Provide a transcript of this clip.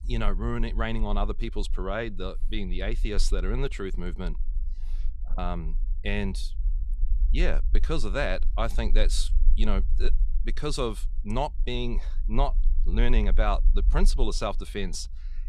you know, ruining raining on other people's parade, the being the atheists that are in the truth movement. um, And yeah, because of that, I think that's, you know, because of not being not Learning about the principle of self defense